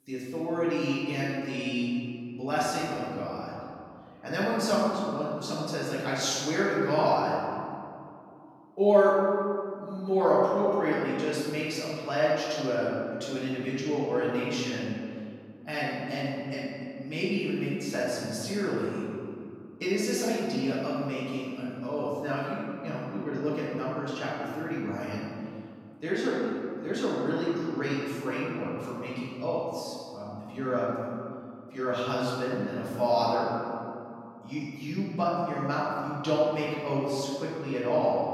the authority and the blessing of god and then when, some, when someone says like i swear to god or more appropriately just makes a pledge to a to an individual or a nation and and and maybe even make set sincerely it is this idea of making an oath now if you you know if we were to look at numbers chapter 30 ryan there's a there's a really great framework for making oaths um, if you're a if you're a husband and a father you you button your mouth you don't make oaths quickly at all